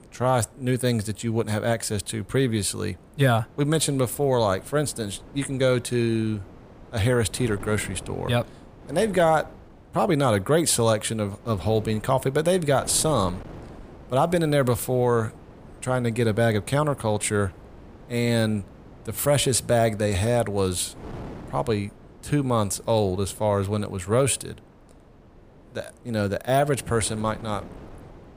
try new things that you wouldn't have access to previously. Yeah, we mentioned before, like for instance, you can go to a Harris Teeter grocery store, yep, and they've got probably not a great selection of, of whole bean coffee but they've got some but i've been in there before trying to get a bag of counterculture and the freshest bag they had was probably two months old as far as when it was roasted that you know the average person might not